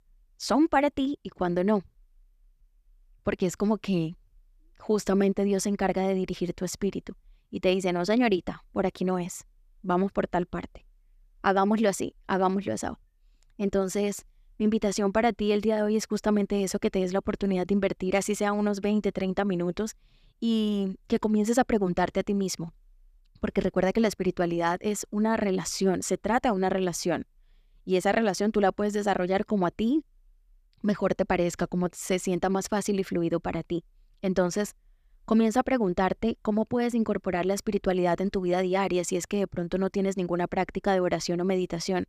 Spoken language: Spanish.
son para ti y cuando no. Porque es como que justamente Dios se encarga de dirigir tu espíritu y te dice: No, señorita, por aquí no es. Vamos por tal parte. Hagámoslo así, hagámoslo así. Entonces, mi invitación para ti el día de hoy es justamente eso: que te des la oportunidad de invertir, así sea unos 20, 30 minutos, y que comiences a preguntarte a ti mismo porque recuerda que la espiritualidad es una relación, se trata de una relación, y esa relación tú la puedes desarrollar como a ti mejor te parezca, como se sienta más fácil y fluido para ti. Entonces, comienza a preguntarte cómo puedes incorporar la espiritualidad en tu vida diaria si es que de pronto no tienes ninguna práctica de oración o meditación.